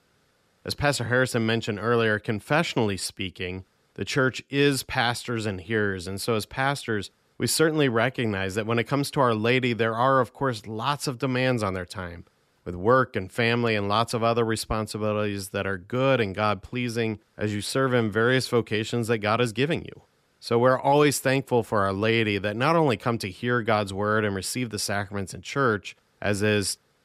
As Pastor Harrison mentioned earlier, confessionally speaking, the church is pastors and hearers. And so, as pastors, we certainly recognize that when it comes to Our Lady, there are, of course, lots of demands on their time. With work and family and lots of other responsibilities that are good and God pleasing as you serve in various vocations that God is giving you. So we're always thankful for our lady that not only come to hear God's word and receive the sacraments in church as is